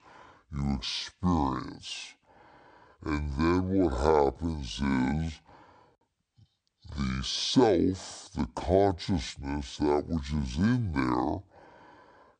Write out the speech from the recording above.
you experience. And then what happens is the self, the consciousness, that which is in there,